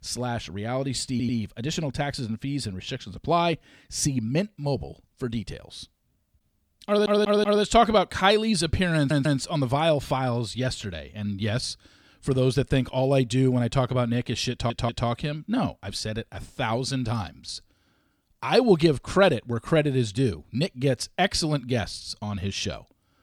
slash realitysteve additional taxes and fees and restrictions apply see Mint mintmobile for details all right let's talk about kylie's appearance on the vile files yesterday and yes for those that think all i do when i talk about nick is shit talk him no i've said it a thousand times i will give credit where credit is due nick gets excellent guests on his show